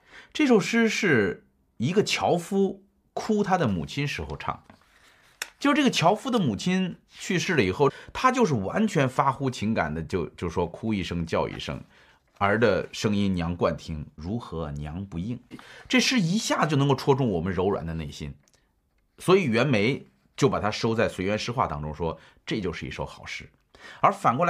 ，这首诗是一个樵夫哭他的母亲时候唱。就是这个樵夫的母亲去世了以后，他就是完全发乎情感的，就就说哭一声叫一声，儿的声音娘惯听，如何娘不应？这诗一下就能够戳中我们柔软的内心，所以袁枚就把它收在《随园诗话》当中说，说这就是一首好诗。而反过